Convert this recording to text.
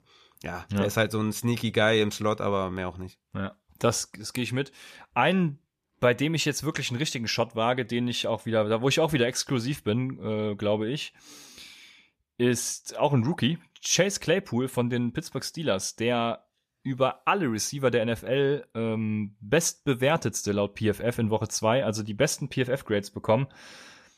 ja, ja, er ist halt so ein sneaky Guy im Slot, aber mehr auch nicht. Ja. das, das gehe ich mit. Ein bei dem ich jetzt wirklich einen richtigen Shot wage, den ich auch wieder da wo ich auch wieder exklusiv bin, äh, glaube ich, ist auch ein Rookie, Chase Claypool von den Pittsburgh Steelers, der über alle Receiver der NFL ähm, bestbewertetste laut PFF in Woche 2, also die besten PFF Grades bekommen,